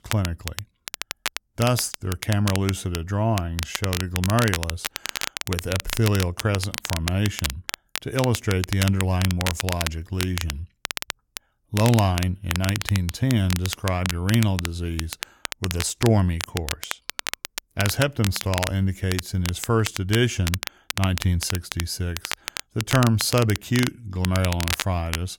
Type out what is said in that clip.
clinically. Thus, their camera lucida drawings showed a glomerulus with epithelial crescent formation to illustrate the underlying morphologic lesion. Lowline in 1910 described a renal disease with a stormy course. As Heptenstahl indicates in his first edition, 1966, the term subacute glomerulonephritis